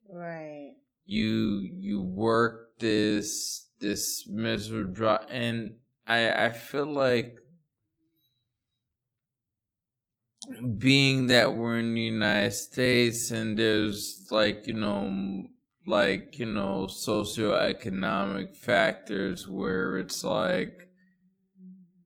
right. you you work this this miserable job and I I feel like being that we're in the United States and there's like you know like you know socioeconomic factors where it's like